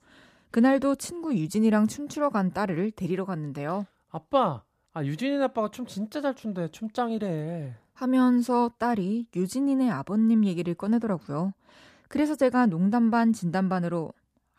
그날도 친구 유진이랑 춤추러 간 딸을 데리러 갔는데요. 아빠, 아 유진이 아빠가 춤 진짜 잘 춘대. 춤짱이래. 하면서 딸이 유진이네 아버님 얘기를 꺼내더라고요. 그래서 제가 농담 반 진담 반으로